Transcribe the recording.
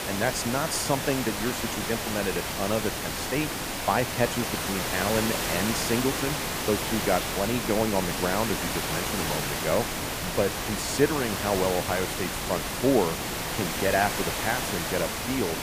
And that's not something that Yursich has implemented a ton of at Penn State. Five catches between Allen and Singleton. Those two got plenty going on the ground, as you just mentioned a moment ago. But considering how well Ohio State's front four can get after the passer and get upfield,